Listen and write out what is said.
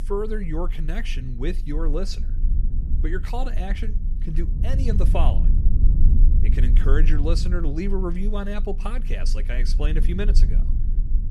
further your connection with your listener. But your call to action can do any of the following it can encourage your listener to leave a review on Apple Podcasts, like I explained a few minutes ago.